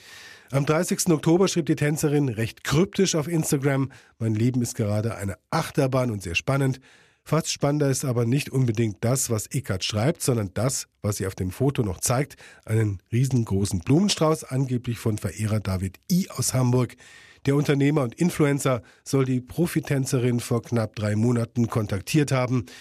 Am 30. Oktober schrieb die Tänzerin recht kryptisch auf Instagram, mein Leben ist gerade eine Achterbahn und sehr spannend fast spannender ist aber nicht unbedingt das was Eckart schreibt sondern das was sie auf dem foto noch zeigt einen riesengroßen Blumenstrauß angeblich von Verehrer David I aus Hamburg der Unternehmer und Influencer soll die Profitänzerin vor knapp drei Monaten kontaktiert haben.